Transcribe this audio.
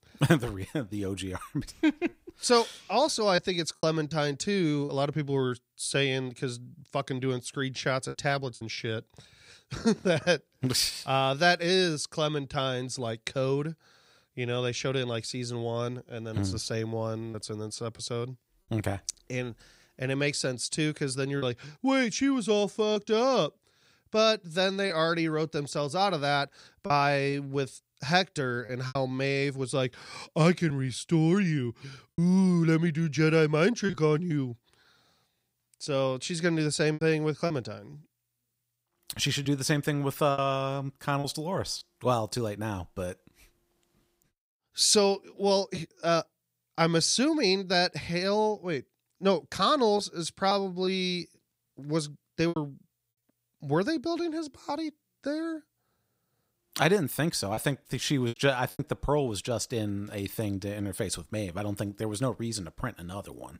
the, re- the OG Armistice. so, also, I think it's Clementine, too. A lot of people were saying, because fucking doing screenshots of tablets and shit, that uh, that is Clementine's, like, code. You know, they showed it in, like, season one, and then it's mm. the same one that's in this episode. Okay. and. And it makes sense too, because then you're like, wait, she was all fucked up. But then they already wrote themselves out of that by with Hector and how Maeve was like, I can restore you. Ooh, let me do Jedi mind trick on you. So she's going to do the same thing with Clementine. She should do the same thing with uh, Connell's Dolores. Well, too late now, but. So, well, uh, I'm assuming that Hale. Wait. No, Connell's is probably, was, they were, were they building his body there? I didn't think so. I think she was, ju- I think the pearl was just in a thing to interface with Maeve. I don't think, there was no reason to print another one.